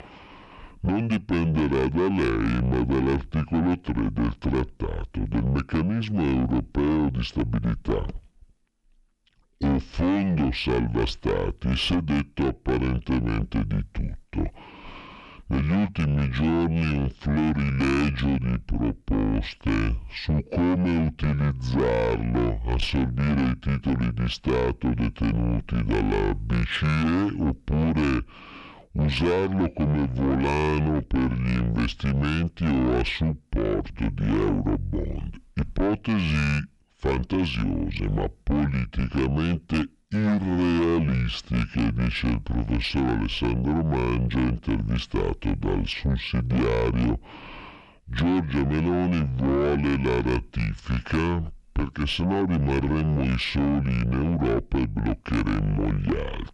Non dipenderà da lei, ma dall'articolo 3 del trattato del meccanismo europeo di stabilità. O Fondo salva stati, si è detto apparentemente di tutto. Negli ultimi giorni, un florilegio di proposte su come utilizzarlo: assorbire i titoli di Stato detenuti dalla BCE oppure usarlo come volano per gli investimenti o a supporto di eurobond. Ipotesi fantasiose ma politicamente irrealistiche, dice il professor Alessandro Mangia, intervistato dal sussidiario. Giorgia Meloni vuole la ratifica perché sennò no rimarremo i soli in Europa e bloccheremmo gli